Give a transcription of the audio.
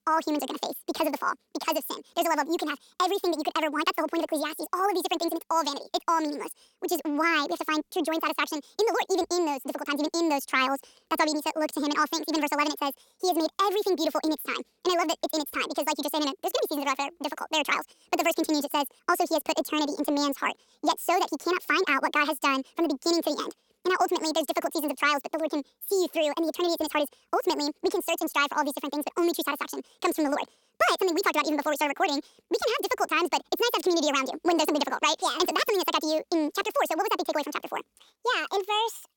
all humans are going to face because of the fall, because of sin. There's a level of you can have everything that you could ever want. That's the whole point of Ecclesiastes. All of these different things and it's all vanity. It's all meaningless, which is why we have to find true joy and satisfaction in the Lord even in those difficult times, even in those trials. That's why we need to look to him in all things. Even verse eleven, it says, "He has made everything beautiful in its time." And I love that it's in its time because, like you just said, in a, there's going to be seasons of your life where they're difficult, there are trials. But the verse continues. It says, "Also, he has put eternity into man's heart, yet so that he cannot find out what God has done from the beginning to the end." And how ultimately, there's difficult seasons of trials, but the Lord can see you through, and the eternity it's in His heart is. Ultimately, we can search and strive for all these different things, but only true satisfaction comes from the Lord. But something we talked about even before we started recording, we can have difficult times, but it's nice to have community around you when there's something difficult, right? Yeah. And so that's something that stuck out to you in chapter four. So, what was that big takeaway from chapter four? Yeah. In verse